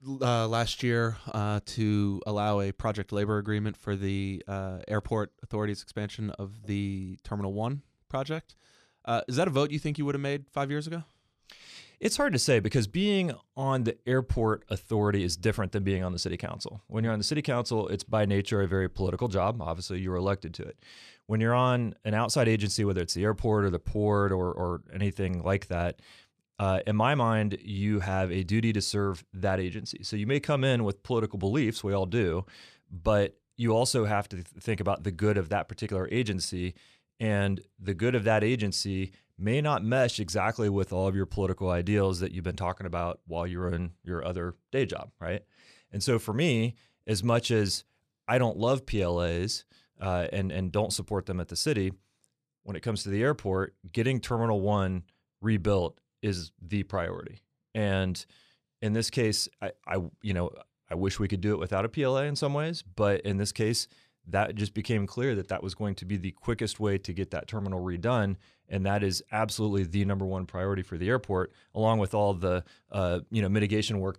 uh, last year uh, to allow a project labor agreement for the uh, airport authority's expansion of the Terminal 1 project. Uh, is that a vote you think you would have made five years ago? It's hard to say because being on the airport authority is different than being on the city council. When you're on the city council, it's by nature a very political job. Obviously, you were elected to it. When you're on an outside agency, whether it's the airport or the port or, or anything like that, uh, in my mind, you have a duty to serve that agency. So you may come in with political beliefs, we all do, but you also have to th- think about the good of that particular agency. And the good of that agency may not mesh exactly with all of your political ideals that you've been talking about while you're in your other day job, right? And so for me, as much as I don't love PLAs uh, and, and don't support them at the city, when it comes to the airport, getting Terminal 1 rebuilt. Is the priority, and in this case, I, I you know I wish we could do it without a PLA in some ways, but in this case, that just became clear that that was going to be the quickest way to get that terminal redone, and that is absolutely the number one priority for the airport, along with all the uh, you know mitigation work